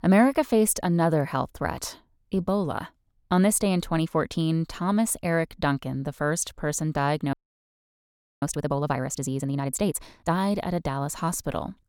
America faced another health threat, Ebola. On this day in 2014, Thomas Eric Duncan, the first person diagnosed with Ebola virus disease in the United States, died at a Dallas hospital.